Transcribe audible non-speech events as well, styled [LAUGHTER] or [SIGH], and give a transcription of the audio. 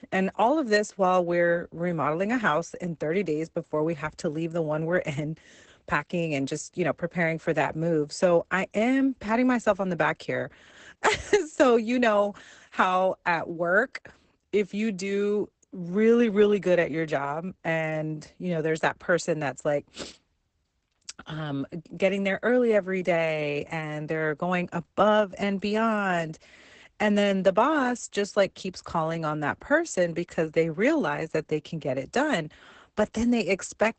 And all of this while we're remodeling a house in 30 days before we have to leave the one we're in, packing and just, you know, preparing for that move. So I am patting myself on the back here. [LAUGHS] so, you know, how at work, if you do. Really, really good at your job, and you know, there's that person that's like, um, getting there early every day, and they're going above and beyond. And then the boss just like keeps calling on that person because they realize that they can get it done, but then they